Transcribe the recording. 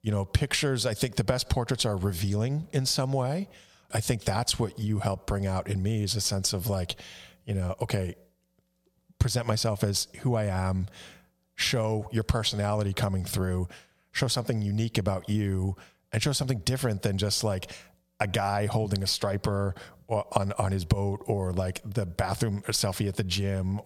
you know pictures i think the best portraits are revealing in some way i think that's what you help bring out in me is a sense of like you know okay present myself as who i am show your personality coming through show something unique about you and show something different than just like a guy holding a striper on, on his boat, or like the bathroom selfie at the gym